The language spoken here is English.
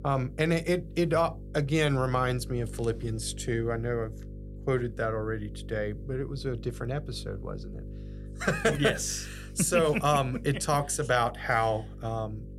Um, and it it, it uh, again reminds me of Philippians 2. I know I've quoted that already today, but it was a different episode, wasn't it? yes. so um, it talks about how um,